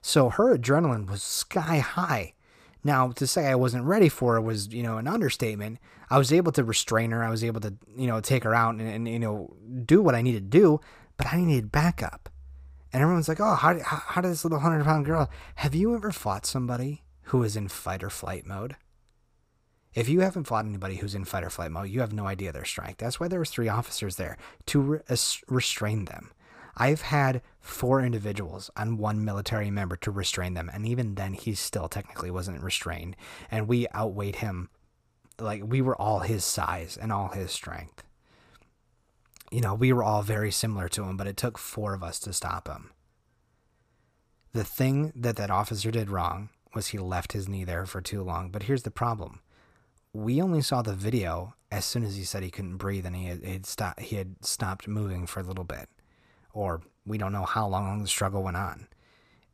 So her adrenaline was sky high. Now, to say I wasn't ready for it was, you know, an understatement. I was able to restrain her. I was able to, you know, take her out and, and you know, do what I needed to do, but I needed backup. And everyone's like, oh, how, how, how did this little 100 pound girl. Have you ever fought somebody who is in fight or flight mode? If you haven't fought anybody who's in fight or flight mode, you have no idea their strength. That's why there were three officers there to restrain them. I've had. Four individuals on one military member to restrain them. And even then, he still technically wasn't restrained. And we outweighed him. Like, we were all his size and all his strength. You know, we were all very similar to him, but it took four of us to stop him. The thing that that officer did wrong was he left his knee there for too long. But here's the problem we only saw the video as soon as he said he couldn't breathe and he had stop, he had stopped moving for a little bit. Or. We don't know how long the struggle went on.